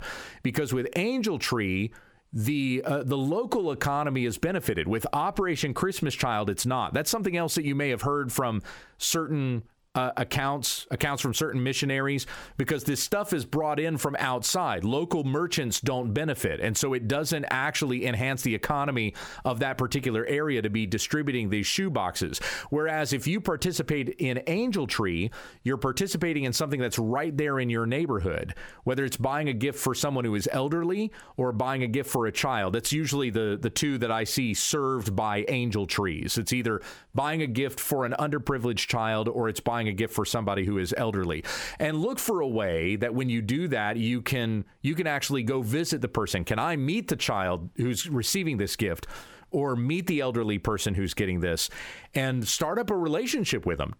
because with Angel Tree, the uh, the local economy is benefited. With Operation Christmas Child, it's not. That's something else that you may have heard from certain. Uh, accounts, accounts from certain missionaries, because this stuff is brought in from outside. Local merchants don't benefit, and so it doesn't actually enhance the economy of that particular area to be distributing these shoe boxes. Whereas, if you participate in Angel Tree, you're participating in something that's right there in your neighborhood. Whether it's buying a gift for someone who is elderly or buying a gift for a child, that's usually the the two that I see served by Angel Trees. It's either buying a gift for an underprivileged child or it's buying a gift for somebody who is elderly and look for a way that when you do that you can you can actually go visit the person can I meet the child who's receiving this gift or meet the elderly person who's getting this and start up a relationship with them